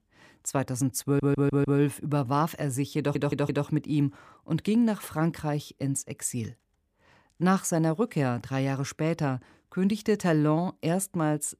2012 überwarf er sich jedoch mit ihm und ging nach Frankreich ins Exil. Nach seiner Rückkehr, drei Jahre später, Kündigte Talon erstmals